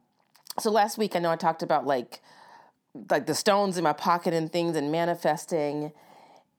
so last week, I know I talked about like like the stones in my pocket and things and manifesting.